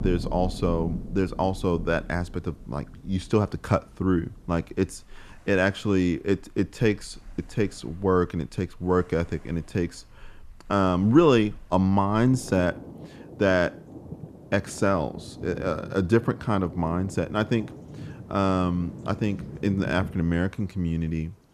there's also there's also that aspect of like you still have to cut through like it's. It actually it it takes it takes work and it takes work ethic and it takes um, really a mindset that excels a, a different kind of mindset and I think um, I think in the African American community